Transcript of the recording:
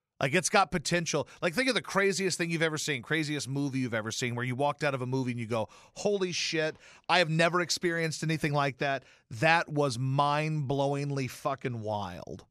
Like, it's got potential. Like, think of the craziest thing you've ever seen, craziest movie you've ever seen, where you walked out of a movie and you go, Holy shit, I have never experienced anything like that. That was mind blowingly fucking wild.